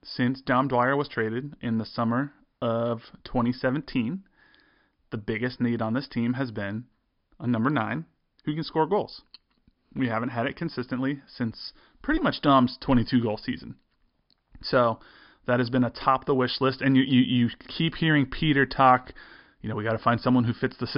since Dom Dwyer was traded in the summer of 2017, the biggest need on this team has been a number nine who can score goals. We haven't had it consistently since pretty much Dom's 22 goal season. So that has been a top-the-wish list. And you, you, you keep hearing Peter talk you know, we got to find someone who fits the